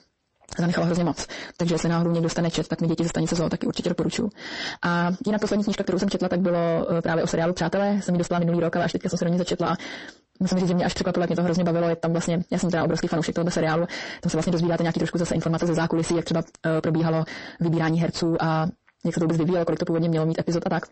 zanechalo hrozně moc. Takže jestli náhodou někdo stane nečet, tak mi děti ze stanice ZOO taky určitě doporučuju. A jinak poslední knížka, kterou jsem četla, tak bylo právě o seriálu Přátelé. Jsem ji dostala minulý rok, ale až teďka jsem se do ní začetla a Musím říct, že mě až překvapilo, jak mě to hrozně bavilo, je tam vlastně, já jsem teda obrovský fanoušek tohoto seriálu, tam se vlastně dozvídáte nějaký trošku zase informace ze zákulisí, jak třeba uh, probíhalo vybírání herců a jak se to vůbec vyvíjelo, kolik to původně mělo mít epizod a tak